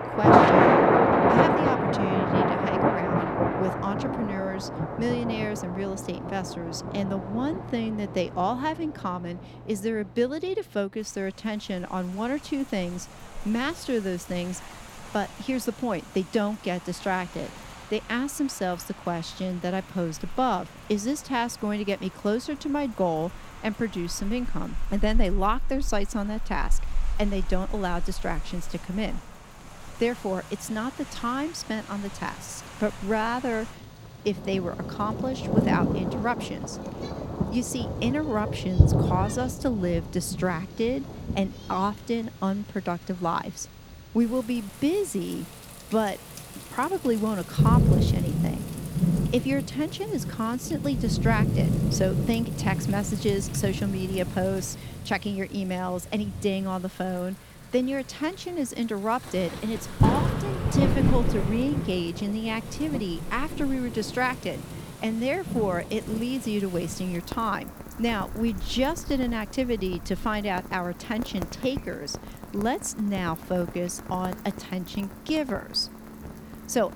question. I have the opportunity to hang around with entrepreneurs, millionaires, and real estate investors. And the one thing that they all have in common is their ability to focus their attention on one or two things, master those things. But here's the point they don't get distracted they ask themselves the question that i posed above is this task going to get me closer to my goal and produce some income and then they lock their sights on that task and they don't allow distractions to come in. therefore it's not the time spent on the task but rather if they were accomplished without interruptions you see interruptions cause us to live distracted and often unproductive lives we will be busy but. Probably won't accomplish anything. If your attention is constantly distracted, so think text messages, social media posts, checking your emails, any ding on the phone, then your attention is interrupted and it's often difficult to re engage in the activity after we were distracted, and therefore it leads you to wasting your time. Now, we just did an activity to find out our attention takers. Let's now focus on attention givers. So,